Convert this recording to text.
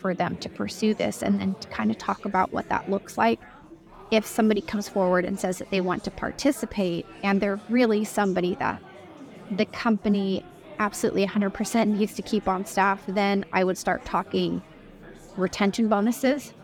them to pursue this, and, and then kind of talk about what that looks like. If somebody comes forward and says that they want to participate, and they're really somebody that the company absolutely one hundred percent needs to keep on staff, then I would start talking retention bonuses